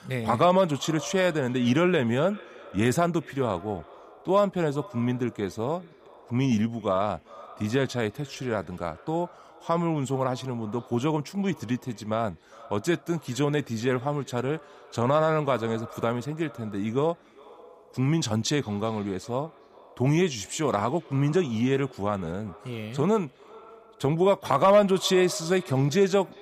네. 과감한 조치를 취해야 되는데 이럴려면 예산도 필요하고 또 한편에서 국민들께서 국민 일부가 디젤 차의 퇴출이라든가 또 화물 운송을 하시는 분도 보조금 충분히 드릴 테지만 어쨌든 기존의 디젤 화물차를 전환하는 과정에서 부담이 생길 텐데 이거 국민 전체의 건강을 위해서 동의해 주십시오 라고 국민적 이해를 구하는 예. 저는 정부가 과감한 조치에 있어서의 경제적